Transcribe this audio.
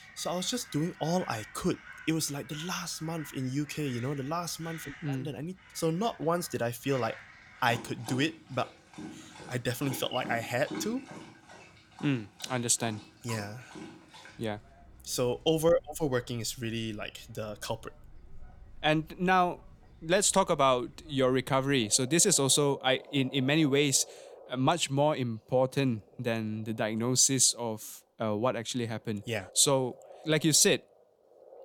so I was just doing all I could. It was like the last month in UK, you know, the last month in mm. London. I need so not once did I feel like I could do it, but I definitely felt like I had to. Hmm. Understand. Yeah. Yeah. So over overworking is really like the culprit. And now. Let's talk about your recovery. so this is also, I, in, in many ways, uh, much more important than the diagnosis of uh, what actually happened. Yeah. So like you said,